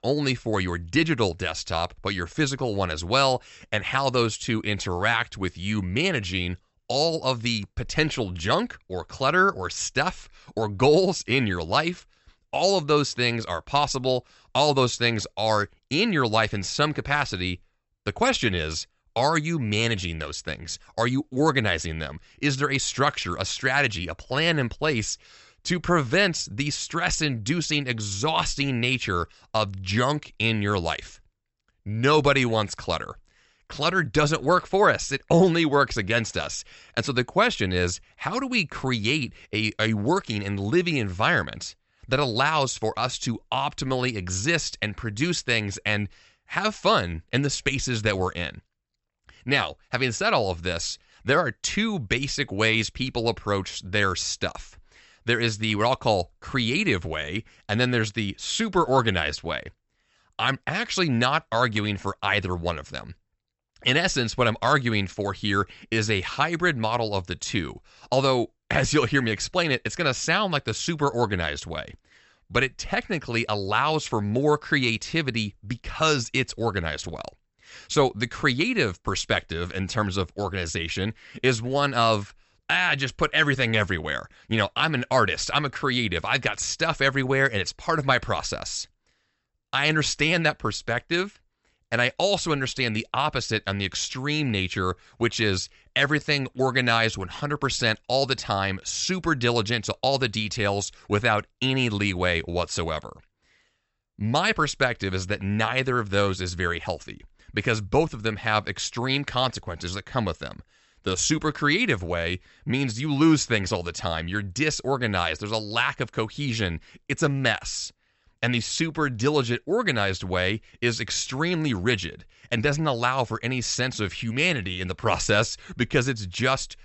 only for your digital desktop, but your physical one as well, and how those two interact with you managing all of the potential junk or clutter or stuff or goals in your life. All of those things are possible, all of those things are in your life in some capacity. The question is, are you managing those things? Are you organizing them? Is there a structure, a strategy, a plan in place to prevent the stress inducing, exhausting nature of junk in your life? Nobody wants clutter. Clutter doesn't work for us, it only works against us. And so the question is how do we create a, a working and living environment that allows for us to optimally exist and produce things and have fun in the spaces that we're in? Now, having said all of this, there are two basic ways people approach their stuff. There is the what I'll call creative way, and then there's the super organized way. I'm actually not arguing for either one of them. In essence, what I'm arguing for here is a hybrid model of the two. Although, as you'll hear me explain it, it's going to sound like the super organized way, but it technically allows for more creativity because it's organized well. So the creative perspective in terms of organization is one of ah I just put everything everywhere. You know, I'm an artist, I'm a creative. I've got stuff everywhere and it's part of my process. I understand that perspective and I also understand the opposite and the extreme nature which is everything organized 100% all the time, super diligent to all the details without any leeway whatsoever. My perspective is that neither of those is very healthy. Because both of them have extreme consequences that come with them. The super creative way means you lose things all the time. You're disorganized. There's a lack of cohesion. It's a mess. And the super diligent organized way is extremely rigid and doesn't allow for any sense of humanity in the process because it's just